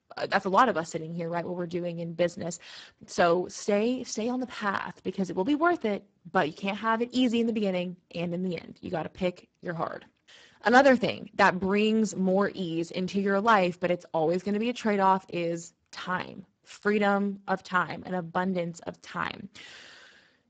that's a lot of us sitting here, right? What we're doing in business. So stay, stay on the path because it will be worth it. But you can't have it easy in the beginning and in the end. You got to pick your hard. Another thing that brings more ease into your life, but it's always gonna be a trade off is time, freedom of time, an abundance of time.